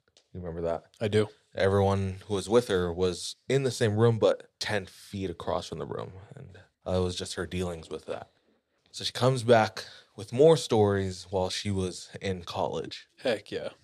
You remember that? I do. Everyone who was with her was in the same room, but ten feet across from the room, and uh, it was just her dealings with that. So she comes back with more stories while she was in college. Heck yeah!